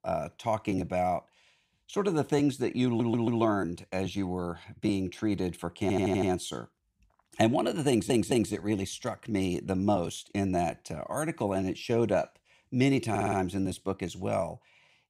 Uh, talking about sort of the things that you learned as you were being treated for cancer. And one of the things that really struck me the most in that uh, article, and it showed up many times in this book as well,